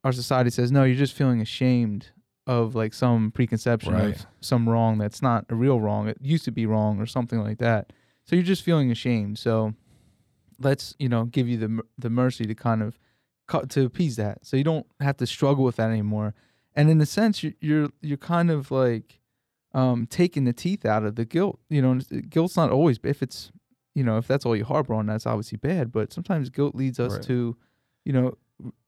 our society says no you're just feeling ashamed of like some preconception right. of some wrong that's not a real wrong it used to be wrong or something like that so you're just feeling ashamed so let's you know give you the the mercy to kind of cut to appease that so you don't have to struggle with that anymore and in a sense you're you're, you're kind of like um, taking the teeth out of the guilt you know and guilt's not always if it's you know if that's all you harbor on that's obviously bad but sometimes guilt leads us right. to you know